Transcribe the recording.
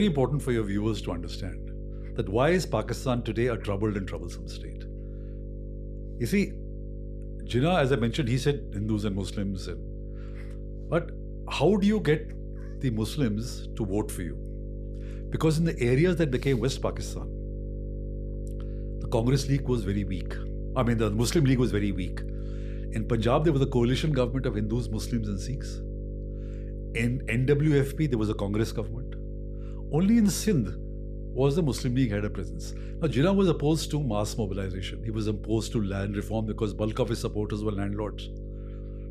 important for your viewers to understand that why is Pakistan today a troubled and troublesome state. You see, Jinnah, as I mentioned, he said Hindus and Muslims and but how do you get the Muslims to vote for you? Because in the areas that became West Pakistan, the Congress League was very weak. I mean, the Muslim League was very weak. In Punjab, there was a coalition government of Hindus, Muslims, and Sikhs. in NWFP there was a Congress government, only in Sindh was the muslim league had a presence now jinnah was opposed to mass mobilization he was opposed to land reform because bulk of his supporters were landlords